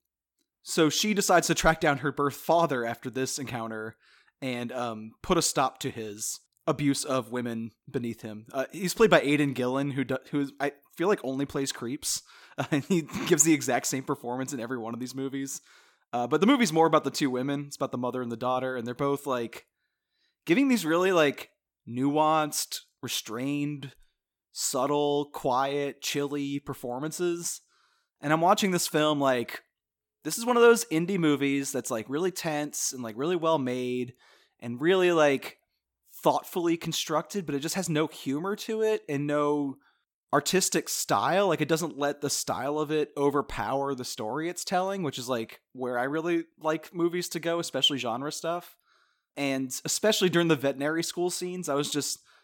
So she decides to track down her birth father after this encounter and um put a stop to his abuse of women beneath him. Uh, he's played by Aiden Gillen who do- who is, I feel like only plays creeps uh, and he gives the exact same performance in every one of these movies. Uh but the movie's more about the two women, it's about the mother and the daughter and they're both like giving these really like nuanced, restrained Subtle, quiet, chilly performances. And I'm watching this film like, this is one of those indie movies that's like really tense and like really well made and really like thoughtfully constructed, but it just has no humor to it and no artistic style. Like, it doesn't let the style of it overpower the story it's telling, which is like where I really like movies to go, especially genre stuff. And especially during the veterinary school scenes, I was just.